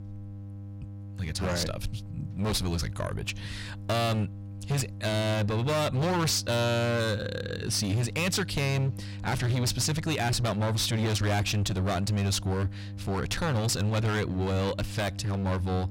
like a ton right. of stuff. Most of it looks like garbage. Um, his, uh, blah, blah, blah. More, uh, see. His answer came after he was specifically asked about Marvel Studios' reaction to the Rotten Tomatoes score for Eternals and whether it will affect how Marvel